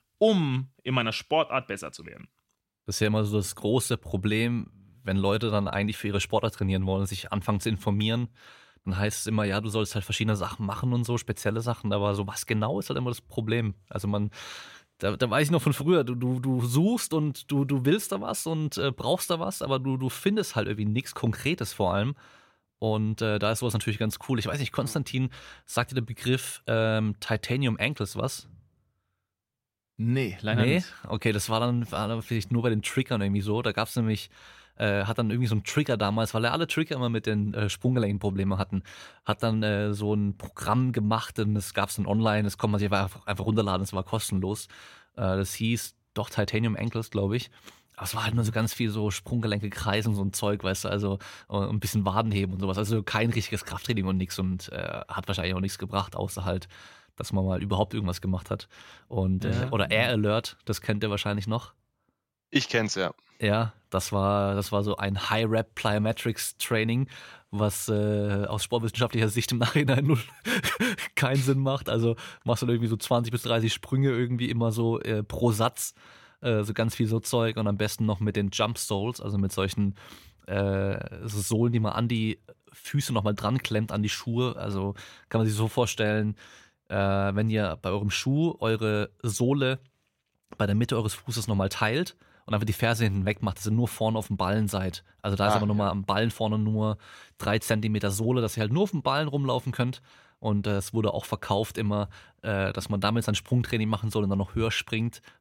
um in meiner Sportart besser zu werden. Das ist ja immer so das große Problem, wenn Leute dann eigentlich für ihre Sportart trainieren wollen, sich anfangen zu informieren. Dann heißt es immer, ja, du sollst halt verschiedene Sachen machen und so, spezielle Sachen. Aber so was genau ist halt immer das Problem. Also man, da, da weiß ich noch von früher, du, du, du suchst und du, du willst da was und äh, brauchst da was, aber du, du findest halt irgendwie nichts Konkretes vor allem. Und äh, da ist sowas natürlich ganz cool. Ich weiß nicht, Konstantin, sagt dir der Begriff ähm, Titanium Ankles was? Nee, leider nee? nicht. okay, das war dann war vielleicht nur bei den Triggern irgendwie so. Da gab es nämlich hat dann irgendwie so einen Trigger damals, weil er ja alle Trigger immer mit den äh, Probleme hatten, hat dann äh, so ein Programm gemacht. Und es gab es ein Online, das konnte man sich einfach, einfach runterladen. Es war kostenlos. Äh, das hieß doch Titanium-Ankles, glaube ich. Es war halt nur so ganz viel so Sprunggelenke kreisen, so ein Zeug, weißt du. Also ein bisschen Wadenheben und sowas. Also kein richtiges Krafttraining und nichts. Und äh, hat wahrscheinlich auch nichts gebracht, außer halt, dass man mal überhaupt irgendwas gemacht hat. Und ja. oder Air Alert, das kennt ihr wahrscheinlich noch. Ich kenn's, ja. Ja, das war das war so ein High-Rap-Plyometrics-Training, was äh, aus sportwissenschaftlicher Sicht im Nachhinein nur keinen Sinn macht. Also machst du irgendwie so 20 bis 30 Sprünge irgendwie immer so äh, pro Satz. Äh, so ganz viel so Zeug. Und am besten noch mit den Jump-Soles, also mit solchen äh, so Sohlen, die man an die Füße noch mal dran klemmt, an die Schuhe. Also kann man sich so vorstellen, äh, wenn ihr bei eurem Schuh eure Sohle bei der Mitte eures Fußes noch mal teilt, Einfach die Ferse hinten weg macht, dass ihr nur vorne auf dem Ballen seid. Also, da ah, ist aber nochmal am Ballen vorne nur drei Zentimeter Sohle, dass ihr halt nur auf dem Ballen rumlaufen könnt. Und es äh, wurde auch verkauft immer, äh, dass man damit sein Sprungtraining machen soll und dann noch höher springt,